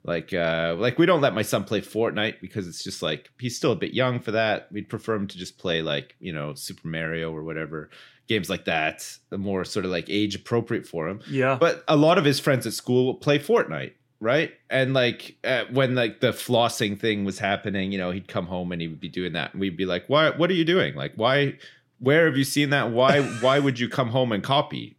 Like uh, like we don't let my son play Fortnite because it's just like he's still a bit young for that. We'd prefer him to just play like, you know, Super Mario or whatever games like that, the more sort of like age appropriate for him. Yeah. But a lot of his friends at school will play Fortnite, right? And like uh, when like the flossing thing was happening, you know, he'd come home and he would be doing that and we'd be like, "Why what are you doing?" Like, "Why where have you seen that why why would you come home and copy